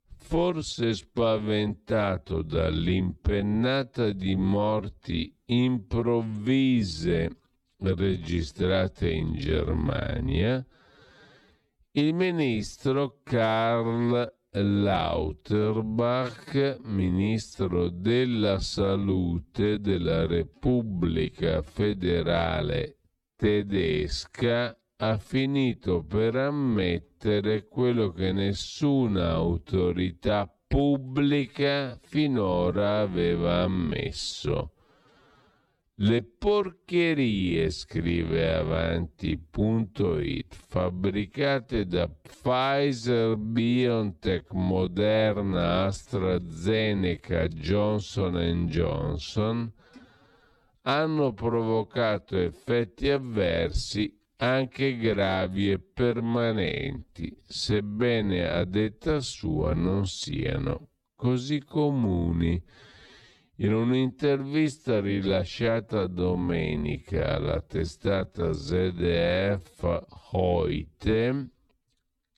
forse spaventato dall'impennata di morti improvvise registrate in Germania, il ministro Karl Lauterbach, ministro della salute della Repubblica federale tedesca, ha finito per ammettere quello che nessuna autorità pubblica finora aveva ammesso. Le porcherie scrive avanti.it, fabbricate da Pfizer, Biontech, Moderna, AstraZeneca, Johnson Johnson, hanno provocato effetti avversi anche gravi e permanenti, sebbene a detta sua non siano così comuni. In un'intervista rilasciata domenica alla testata ZDF heute,